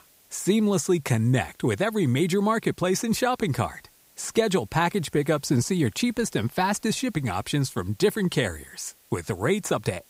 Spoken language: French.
seamlessly connect with every major marketplace and shopping cart. Schedule package pickups and see your cheapest and fastest shipping options from different carriers. With rates up to